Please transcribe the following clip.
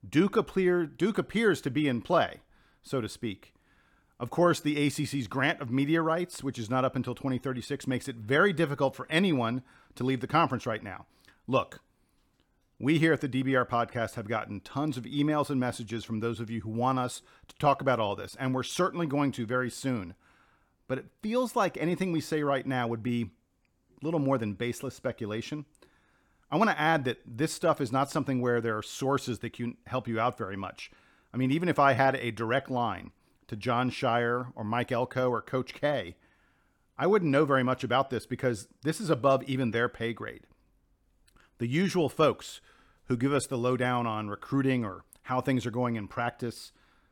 Duke, appear, Duke appears to be in play, so to speak. Of course, the ACC's grant of media rights, which is not up until 2036, makes it very difficult for anyone to leave the conference right now. Look, we here at the DBR podcast have gotten tons of emails and messages from those of you who want us to talk about all this, and we're certainly going to very soon but it feels like anything we say right now would be a little more than baseless speculation i want to add that this stuff is not something where there are sources that can help you out very much i mean even if i had a direct line to john shire or mike elko or coach k i wouldn't know very much about this because this is above even their pay grade the usual folks who give us the lowdown on recruiting or how things are going in practice